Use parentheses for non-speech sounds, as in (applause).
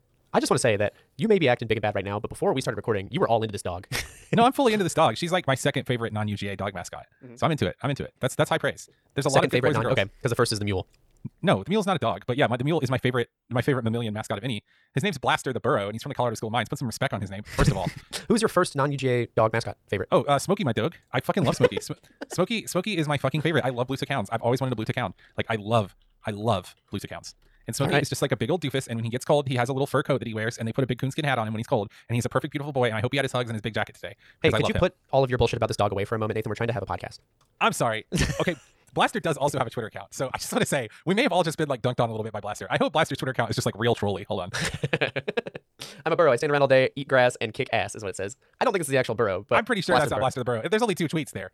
I just want to say that you may be acting big and bad right now but before we started recording you were all into this dog. (laughs) no, I'm fully into this dog. She's like my second favorite non-UGA dog mascot. Mm-hmm. So I'm into it. I'm into it. That's that's high praise. There's a second lot of good favorite boys and girls. Okay, cuz the first is the mule. No, the mule is not a dog. But yeah, my, the mule is my favorite my favorite mammalian mascot of any his name's Blaster the Burrow, and he's from the Colorado School of Mines. Put some respect on his name, first of all. (laughs) Who is your first non-UGA dog mascot favorite? Oh, uh, Smokey, my dog. I fucking love Smokey. (laughs) Sm- Smokey, Smoky is my fucking favorite. I love Bluetick Hounds. I've always wanted a to Hound. Like I love, I love Bluetick Hounds. And Smokey right. is just like a big old doofus, and when he gets cold, he has a little fur coat that he wears, and they put a big coonskin hat on him when he's cold. And he's a perfect, beautiful boy, and I hope he had his hugs and his big jacket today. Hey, I could love you him. put all of your bullshit about this dog away for a moment, Nathan? We're trying to have a podcast. I'm sorry. (laughs) okay, Blaster does also have a Twitter account, so I just want to say we may have all just been like dunked on a little bit by Blaster. I hope Blaster's Twitter account is just like real trolly. Hold on. (laughs) i'm a burrow i stand around all day eat grass and kick ass is what it says i don't think this is the actual burrow but i'm pretty sure that's the not burrow. blaster the burrow there's only two tweets there